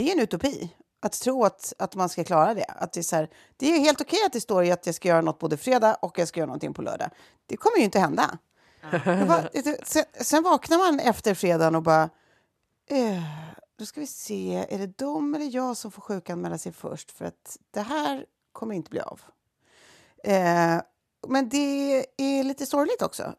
är en utopi, att tro att, att man ska klara det. Att det, är så här, det är helt okej okay att det står att jag ska göra något både fredag och jag ska göra någonting på lördag. Det kommer ju inte hända. Ja. Bara, sen, sen vaknar man efter fredagen och bara Uh, då ska vi se. Är det de eller jag som får sjukanmäla sig först? För att det här kommer inte bli av. Uh, men det är lite sorgligt också,